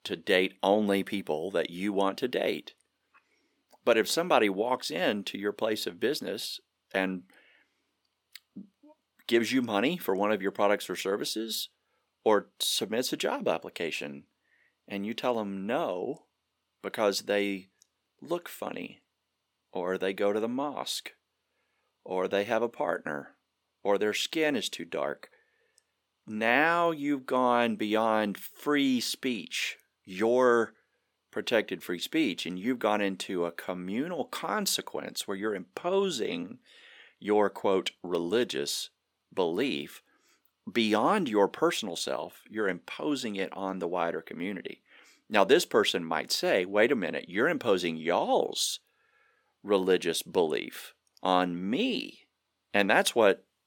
to date only people that you want to date. But if somebody walks into your place of business and gives you money for one of your products or services, or submits a job application. And you tell them no because they look funny, or they go to the mosque, or they have a partner, or their skin is too dark. Now you've gone beyond free speech, your protected free speech, and you've gone into a communal consequence where you're imposing your quote, religious belief beyond your personal self you're imposing it on the wider community now this person might say wait a minute you're imposing y'all's religious belief on me and that's what